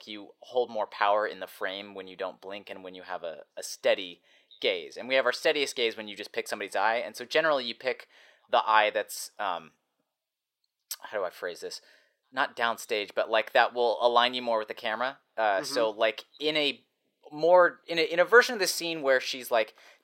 you hold more power in the frame when you don't blink and when you have a, a steady gaze and we have our steadiest gaze when you just pick somebody's eye and so generally you pick the eye that's um, how do i phrase this not downstage but like that will align you more with the camera uh, mm-hmm. so like in a more in a, in a version of the scene where she's like